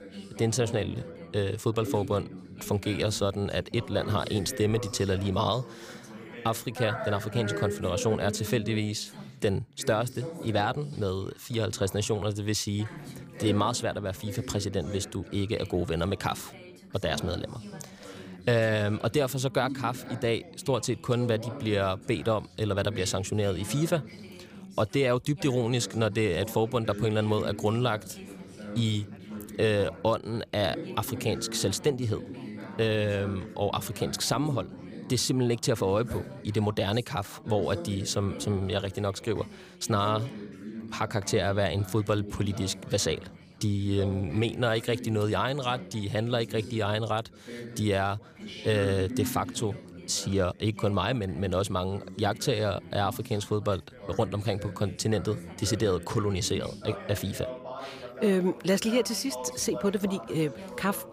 Det internationale øh, fodboldforbund fungerer sådan, at et land har én stemme, de tæller lige meget. Afrika, den afrikanske konfederation, er tilfældigvis. Den største i verden med 54 nationer, det vil sige, det er meget svært at være FIFA-præsident, hvis du ikke er gode venner med CAF og deres medlemmer. Mm. Øhm, og derfor så gør CAF i dag stort set kun, hvad de bliver bedt om, eller hvad der bliver sanktioneret i FIFA. Og det er jo dybt ironisk, når det er et forbund, der på en eller anden måde er grundlagt i øh, ånden af afrikansk selvstændighed øh, og afrikansk sammenhold. Det er simpelthen ikke til at få øje på i det moderne kaf hvor at de, som, som jeg rigtig nok skriver, snarere har karakter af at være en fodboldpolitisk vasal. De øh, mener ikke rigtig noget i egen ret, de handler ikke rigtig i egen ret, de er øh, de facto, siger ikke kun mig, men, men også mange jagttager af afrikansk fodbold rundt omkring på kontinentet, decideret koloniseret af FIFA. Lad os lige her til sidst se på det, fordi øh, Kaf